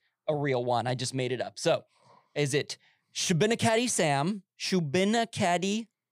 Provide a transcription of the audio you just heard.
a real one? I just made it up. So is it Shubinacaddy Sam, Shubinacaddy